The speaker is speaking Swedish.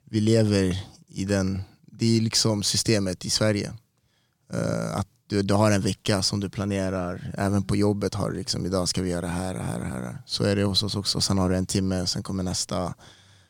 vi lever i den, det är liksom systemet i Sverige. Uh, att du, du har en vecka som du planerar, även på jobbet har du liksom idag ska vi göra här här här. Så är det hos oss också, sen har du en timme sen kommer nästa.